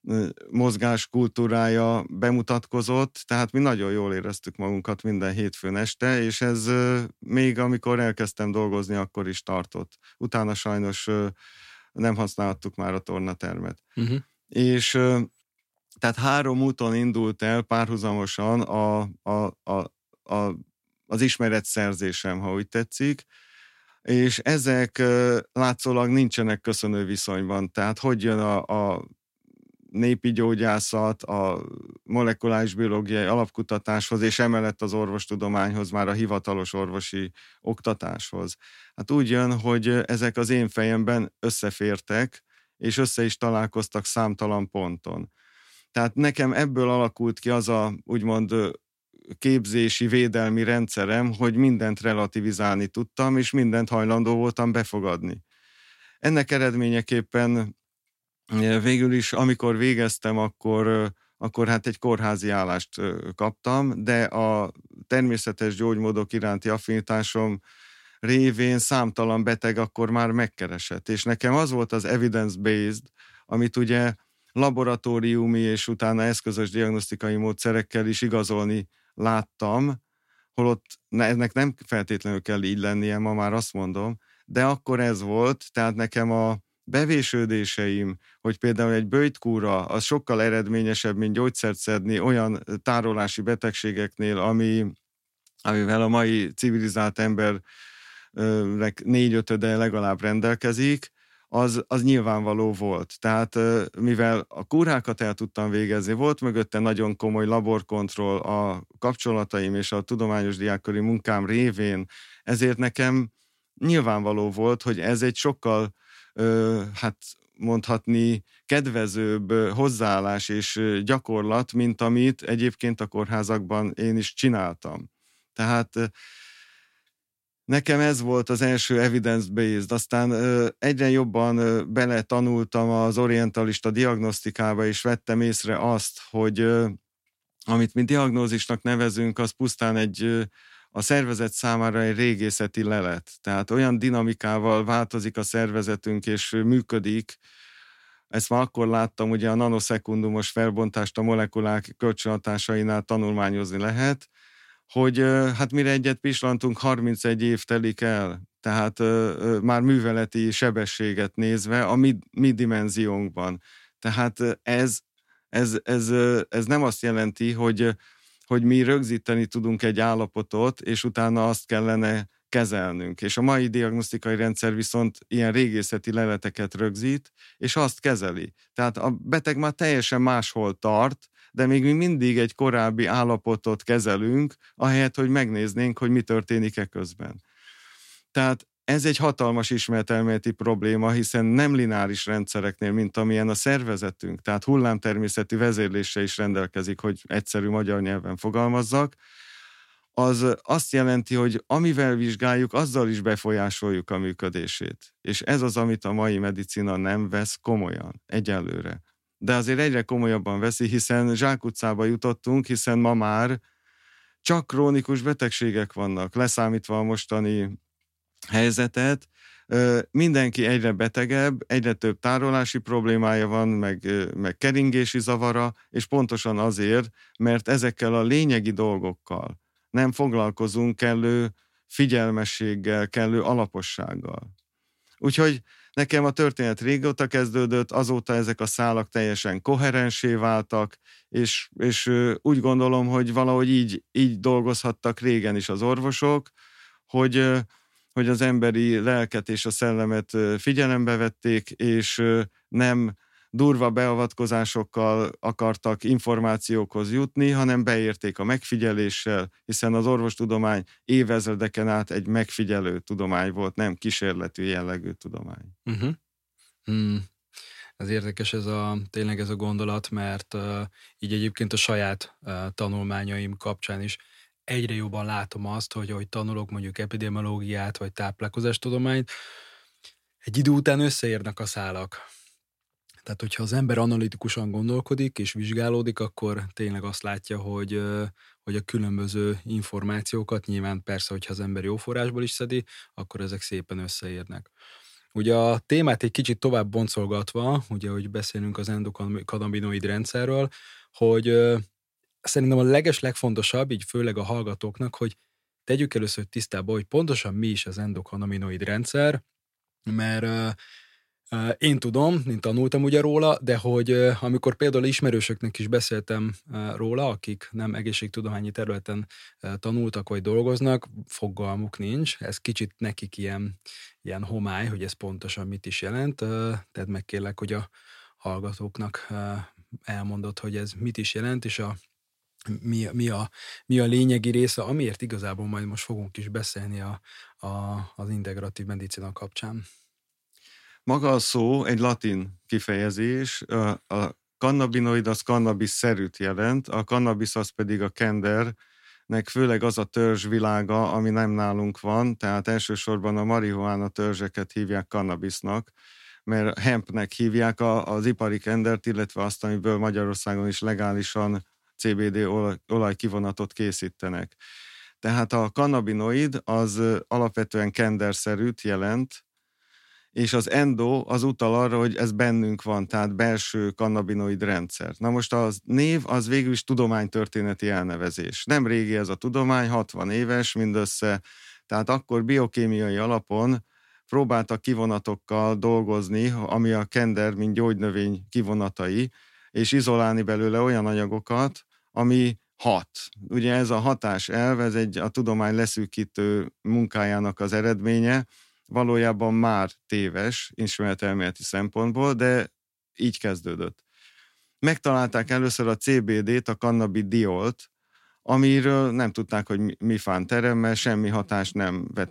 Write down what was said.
mozgás kultúrája bemutatkozott, tehát mi nagyon jól éreztük magunkat minden hétfőn este, és ez még amikor elkezdtem dolgozni, akkor is tartott. Utána sajnos nem használhattuk már a tornatermet. Uh-huh. És tehát három úton indult el párhuzamosan a, a, a, a, a, az ismeretszerzésem, ha úgy tetszik, és ezek látszólag nincsenek köszönő viszonyban, tehát hogy jön a, a Népi gyógyászat, a molekuláris biológiai alapkutatáshoz, és emellett az orvostudományhoz, már a hivatalos orvosi oktatáshoz. Hát úgy jön, hogy ezek az én fejemben összefértek, és össze is találkoztak számtalan ponton. Tehát nekem ebből alakult ki az a úgymond képzési védelmi rendszerem, hogy mindent relativizálni tudtam, és mindent hajlandó voltam befogadni. Ennek eredményeképpen Végül is, amikor végeztem, akkor, akkor hát egy kórházi állást kaptam, de a természetes gyógymódok iránti affinitásom révén számtalan beteg akkor már megkeresett, és nekem az volt az evidence based, amit ugye laboratóriumi és utána eszközös diagnosztikai módszerekkel is igazolni láttam, holott, na, ennek nem feltétlenül kell így lennie, ma már azt mondom, de akkor ez volt, tehát nekem a bevésődéseim, hogy például egy böjtkúra az sokkal eredményesebb mint gyógyszert szedni olyan tárolási betegségeknél, ami, amivel a mai civilizált embernek négy-ötöde legalább rendelkezik, az, az nyilvánvaló volt. Tehát mivel a kúrákat el tudtam végezni, volt mögötte nagyon komoly laborkontroll a kapcsolataim és a tudományos diákköri munkám révén, ezért nekem nyilvánvaló volt, hogy ez egy sokkal hát mondhatni kedvezőbb hozzáállás és gyakorlat, mint amit egyébként a kórházakban én is csináltam. Tehát nekem ez volt az első evidence-based, aztán egyre jobban beletanultam az orientalista diagnosztikába, és vettem észre azt, hogy amit mi diagnózisnak nevezünk, az pusztán egy a szervezet számára egy régészeti lelet. Tehát olyan dinamikával változik a szervezetünk és működik, ezt már akkor láttam, ugye a nanoszekundumos felbontást a molekulák kölcsönhatásainál tanulmányozni lehet, hogy hát mire egyet pislantunk, 31 év telik el. Tehát már műveleti sebességet nézve a mi, mi dimenziónkban. Tehát ez, ez, ez, ez nem azt jelenti, hogy hogy mi rögzíteni tudunk egy állapotot, és utána azt kellene kezelnünk. És a mai diagnosztikai rendszer viszont ilyen régészeti leleteket rögzít, és azt kezeli. Tehát a beteg már teljesen máshol tart, de még mi mindig egy korábbi állapotot kezelünk, ahelyett, hogy megnéznénk, hogy mi történik-e közben. Tehát ez egy hatalmas ismeretelméleti probléma, hiszen nem lineáris rendszereknél, mint amilyen a szervezetünk, tehát hullámtermészeti vezérlése is rendelkezik, hogy egyszerű magyar nyelven fogalmazzak. Az azt jelenti, hogy amivel vizsgáljuk, azzal is befolyásoljuk a működését. És ez az, amit a mai medicina nem vesz komolyan, egyelőre. De azért egyre komolyabban veszi, hiszen zsákutcába jutottunk, hiszen ma már csak krónikus betegségek vannak, leszámítva a mostani helyzetet, mindenki egyre betegebb, egyre több tárolási problémája van, meg, meg keringési zavara, és pontosan azért, mert ezekkel a lényegi dolgokkal nem foglalkozunk kellő figyelmességgel, kellő alapossággal. Úgyhogy nekem a történet régóta kezdődött, azóta ezek a szálak teljesen koherensé váltak, és, és úgy gondolom, hogy valahogy így, így dolgozhattak régen is az orvosok, hogy hogy az emberi lelket és a szellemet figyelembe vették, és nem durva beavatkozásokkal akartak információkhoz jutni, hanem beérték a megfigyeléssel, hiszen az orvostudomány évezredeken át egy megfigyelő tudomány volt, nem kísérletű jellegű tudomány. Uh-huh. Hmm. Ez érdekes ez a tényleg ez a gondolat, mert uh, így egyébként a saját uh, tanulmányaim kapcsán is egyre jobban látom azt, hogy ahogy tanulok mondjuk epidemiológiát, vagy táplálkozástudományt, egy idő után összeérnek a szálak. Tehát, hogyha az ember analitikusan gondolkodik és vizsgálódik, akkor tényleg azt látja, hogy, hogy a különböző információkat, nyilván persze, hogyha az ember jó forrásból is szedi, akkor ezek szépen összeérnek. Ugye a témát egy kicsit tovább boncolgatva, ugye, hogy beszélünk az endokadaminoid rendszerről, hogy Szerintem a legeslegfontosabb, így főleg a hallgatóknak, hogy tegyük először tisztába, hogy pontosan mi is az endokanominoid rendszer, mert uh, uh, én tudom, én tanultam ugye róla, de hogy uh, amikor például ismerősöknek is beszéltem uh, róla, akik nem egészségtudományi területen uh, tanultak, vagy dolgoznak, foggalmuk nincs, ez kicsit nekik ilyen, ilyen homály, hogy ez pontosan mit is jelent, uh, tehát megkérlek, hogy a hallgatóknak uh, elmondott, hogy ez mit is jelent, és a mi, mi, a, mi, a, lényegi része, amiért igazából majd most fogunk is beszélni a, a, az integratív medicina kapcsán. Maga a szó egy latin kifejezés, a cannabinoid az kannabis szerűt jelent, a cannabis az pedig a kender, főleg az a törzsvilága, ami nem nálunk van, tehát elsősorban a marihuána törzseket hívják kannabisznak, mert hempnek hívják az ipari kendert, illetve azt, amiből Magyarországon is legálisan CBD olajkivonatot készítenek. Tehát a kannabinoid az alapvetően kenderszerűt jelent, és az endo az utal arra, hogy ez bennünk van, tehát belső kannabinoid rendszer. Na most a név az végülis tudománytörténeti elnevezés. Nem régi ez a tudomány, 60 éves mindössze, tehát akkor biokémiai alapon próbáltak kivonatokkal dolgozni, ami a kender, mint gyógynövény kivonatai, és izolálni belőle olyan anyagokat, ami hat. Ugye ez a hatás elvez ez egy a tudomány leszűkítő munkájának az eredménye, valójában már téves instrumentelméleti szempontból, de így kezdődött. Megtalálták először a CBD-t, a kannabi amiről nem tudták, hogy mi fán terem, mert semmi hatást nem